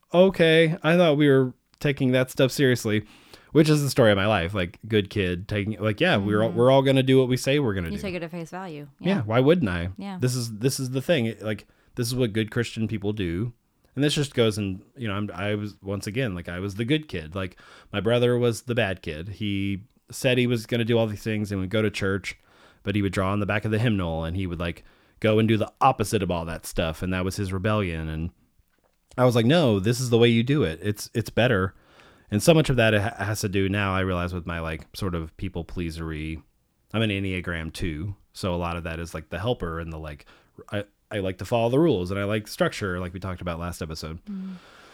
okay. I thought we were taking that stuff seriously, which is the story of my life. Like good kid taking Like, yeah, mm-hmm. we're all, we're all going to do what we say we're going to do. You take it at face value. Yeah. yeah. Why wouldn't I? Yeah. This is, this is the thing. Like, this is what good Christian people do. And this just goes, and you know, I'm, I was once again like, I was the good kid. Like, my brother was the bad kid. He said he was going to do all these things and would go to church, but he would draw on the back of the hymnal and he would like go and do the opposite of all that stuff. And that was his rebellion. And I was like, no, this is the way you do it. It's it's better. And so much of that has to do now, I realize, with my like sort of people pleasery, I'm an Enneagram too. So a lot of that is like the helper and the like, I, I like to follow the rules and I like structure like we talked about last episode. Mm.